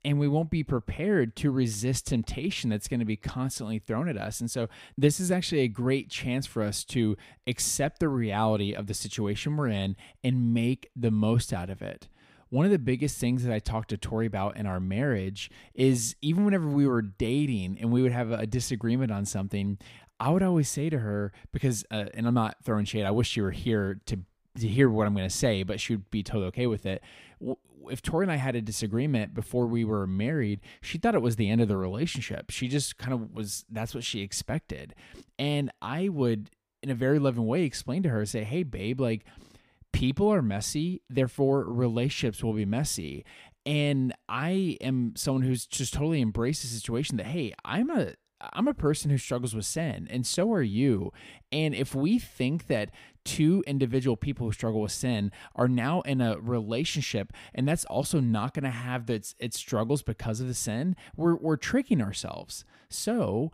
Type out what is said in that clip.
And we won't be prepared to resist temptation that's going to be constantly thrown at us. And so, this is actually a great chance for us to accept the reality of the situation we're in and make the most out of it. One of the biggest things that I talked to Tori about in our marriage is even whenever we were dating and we would have a disagreement on something, I would always say to her because, uh, and I'm not throwing shade. I wish you were here to to hear what I'm gonna say, but she'd be totally okay with it. If Tori and I had a disagreement before we were married, she thought it was the end of the relationship. She just kind of was—that's what she expected. And I would, in a very loving way, explain to her, say, "Hey, babe, like." people are messy therefore relationships will be messy and i am someone who's just totally embraced the situation that hey i'm a i'm a person who struggles with sin and so are you and if we think that Two individual people who struggle with sin are now in a relationship, and that's also not going to have the, its it struggles because of the sin. We're we're tricking ourselves. So